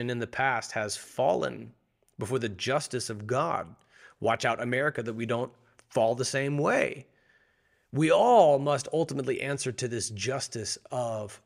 in the past has fallen before the justice of God. Watch out, America, that we don't fall the same way. We all must ultimately answer to this justice of